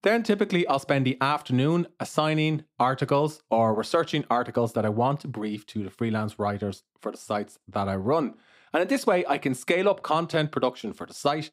Then, typically, I'll spend the afternoon assigning articles or researching articles that I want to brief to the freelance writers for the sites that I run. And in this way, I can scale up content production for the site,